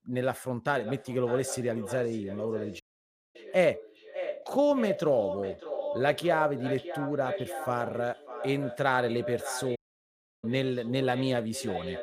nell'affrontare, metti che lo volessi realizzare io un lavoro del genere, è come trovo la chiave di lettura per far entrare le persone nel, nella mia visione.